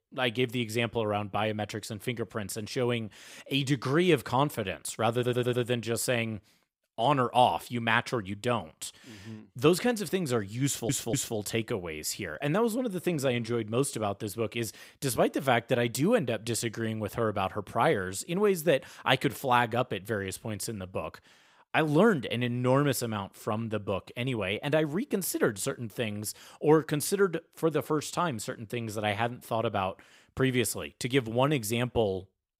I gave the example around biometrics and fingerprints and showing a degree of confidence rather than just saying, on or off you match or you don't mm-hmm. those kinds of things are useful takeaways here and that was one of the things i enjoyed most about this book is despite the fact that i do end up disagreeing with her about her priors in ways that i could flag up at various points in the book i learned an enormous amount from the book anyway and i reconsidered certain things or considered for the first time certain things that i hadn't thought about previously to give one example